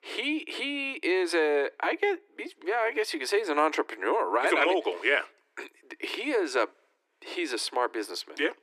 he he is a I get yeah, I guess you could say he's an entrepreneur, right? He's a I mogul, mean, yeah. He is a he's a smart businessman. Yeah.